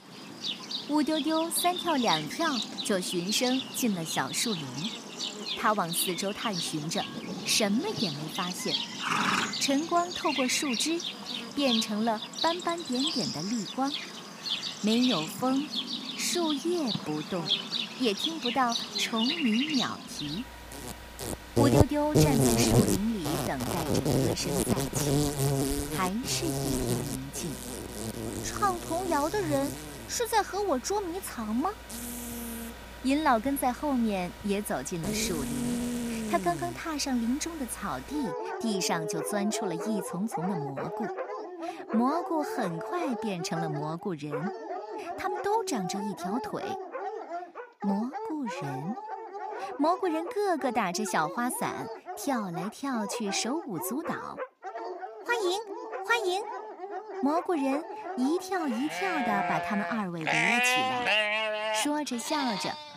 。”乌丢丢三跳两跳就寻声进了小树林，他往四周探寻着，什么也没发现。晨光透过树枝，变成了斑斑点点,点的绿光，没有风。树叶不动，也听不到虫鸣鸟啼。乌丢丢站在树林里，等待着歌声再起，还是一片宁静。唱童谣的人是在和我捉迷藏吗？尹老跟在后面也走进了树林，他刚刚踏上林中的草地，地上就钻出了一丛丛的蘑菇，蘑菇很快变成了蘑菇人。他们都长着一条腿，蘑菇人，蘑菇人个个打着小花伞，跳来跳去，手舞足蹈，欢迎，欢迎！蘑菇人一跳一跳的把他们二位围了起来，说着笑着